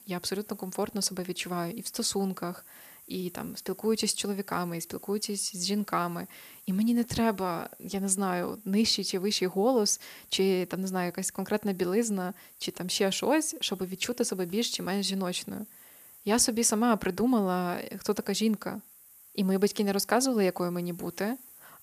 я абсолютно комфортно себе відчуваю і в стосунках, і там спілкуючись з чоловіками, і спілкуючись з жінками. І мені не треба, я не знаю, нижчий чи вищий голос, чи там не знаю, якась конкретна білизна, чи там, ще щось, щоб відчути себе більш чи менш жіночною. Я собі сама придумала, хто така жінка, і мої батьки не розказували, якою мені бути,